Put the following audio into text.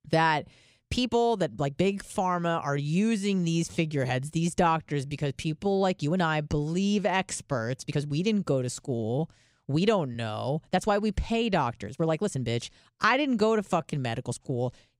that People that like big pharma are using these figureheads, these doctors, because people like you and I believe experts because we didn't go to school. We don't know. That's why we pay doctors. We're like, listen, bitch, I didn't go to fucking medical school.